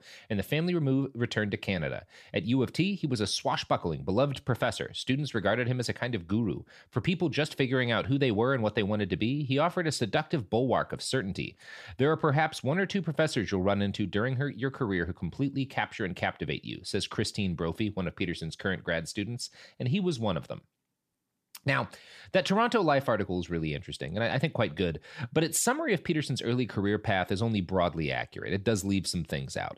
and the family removed, returned to Canada. At U of T, he was a swashbuckling, beloved professor. Students regarded him as a kind of guru. For people just figuring out who they were and what they wanted to be, he offered a seductive bulwark of certainty. There are perhaps one or two professors you'll run into during her, your career who completely capture and captivate you, says Christine Brophy, one of Peterson's current grad students, and he was one of them. Now, that Toronto Life article is really interesting and I think quite good, but its summary of Peterson's early career path is only broadly accurate. It does leave some things out.